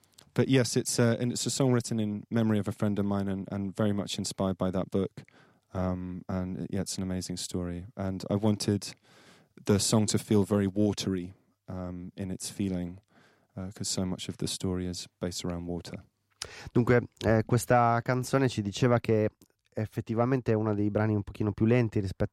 but yes, it's a, and it's a song written in memory of a friend of mine and, and very much inspired by that book. Um, and yeah, it's an amazing story. And I wanted the song to feel very watery um, in its feeling because uh, so much of the story is based around water. Dunque, eh, questa canzone ci diceva che effettivamente è uno dei brani un pochino più lenti